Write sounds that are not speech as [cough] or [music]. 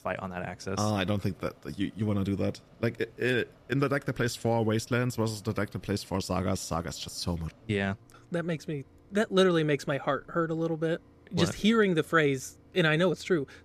fight on that axis. Oh, uh, I don't think that you, you want to do that. Like, it, it, in the deck that plays four wastelands versus the deck that plays four Sagas, Saga's just so much. Yeah, [laughs] that makes me. That literally makes my heart hurt a little bit. What? Just hearing the phrase, and I know it's